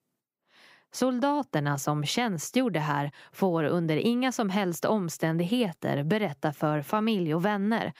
Soldaterna som tjänstgjorde här får under inga som helst omständigheter berätta för familj och vänner